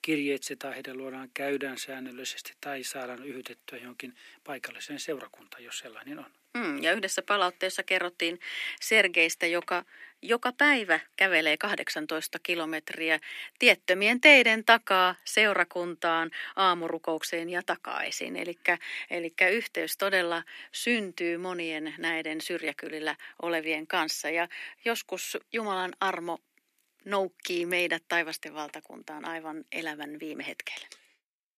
kirjeet, tai heidän luodaan käydään säännöllisesti tai saadaan yhdytettyä jonkin paikalliseen seurakuntaan, jos sellainen on. Mm, ja yhdessä palautteessa kerrottiin Sergeistä, joka joka päivä kävelee 18 kilometriä tiettömien teiden takaa seurakuntaan aamurukoukseen ja takaisin. Eli yhteys todella syntyy monien näiden syrjäkylillä olevien kanssa ja joskus Jumalan armo noukkii meidät taivasten valtakuntaan aivan elämän viime hetkellä.